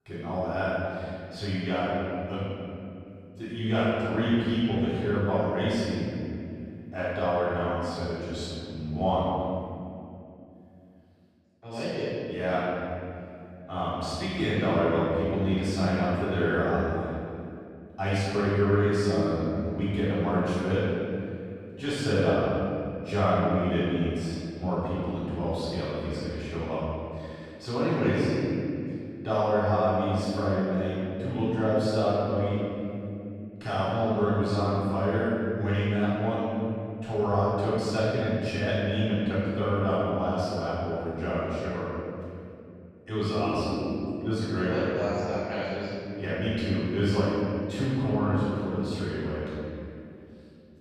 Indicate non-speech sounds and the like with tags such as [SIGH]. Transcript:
and all that. So you got a, you got three people that care about racing at Dollar now instead of just one. I like it. Yeah. Um, speaking of dollar, though, people need to sign up for their uh, icebreaker race on the weekend of March fifth. Just said uh John Weeda needs more people in twelve scale if he's going to show up. So, anyways, [LAUGHS] Dollar Hobbies Friday night two wheel drive stock buggy. Kyle Holmberg was on fire, winning that one. Torot took second and Chad Neiman took third on the last lap over John Shore. It was Ooh, awesome. It was a great. I like break. last lap passes. Yeah, me too. It was like two corners before the straightaway.